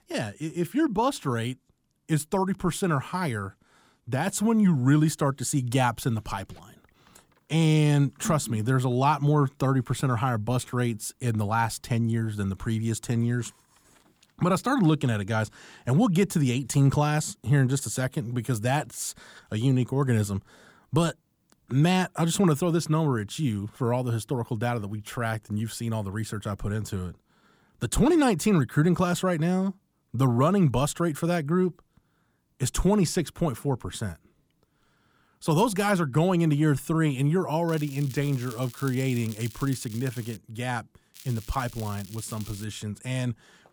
yeah, if your bust rate is 30% or higher, that's when you really start to see gaps in the pipeline. And trust me, there's a lot more 30% or higher bust rates in the last 10 years than the previous 10 years. But I started looking at it, guys, and we'll get to the 18 class here in just a second because that's a unique organism. But Matt, I just want to throw this number at you for all the historical data that we tracked, and you've seen all the research I put into it. The 2019 recruiting class, right now, the running bust rate for that group is 26.4%. So those guys are going into year three, and you're already in danger of creating a pretty significant gap in the pipeline with some positions. And